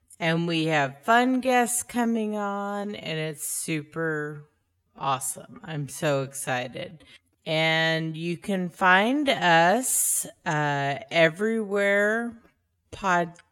and we have fun guests coming on and it's super awesome i'm so excited and you can find us uh, everywhere